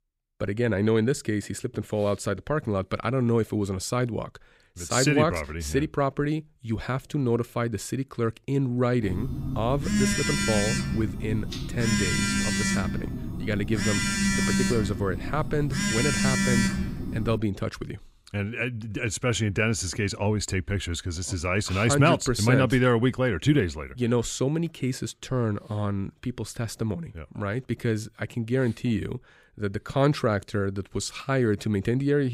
but again i know in this case he slipped and fell outside the parking lot but i don't know if it was on a sidewalk sidewalk city, yeah. city property you have to notify the city clerk in writing of the slip and fall within 10 days yep. of this happening you got to give them the particulars of where it happened when it happened and they'll be in touch with you and uh, especially in Dennis's case always take pictures because this is ice and 100%. ice melts it might not be there a week later, 2 days later. You know so many cases turn on people's testimony, yeah. right? Because I can guarantee you that the contractor that was hired to maintain the area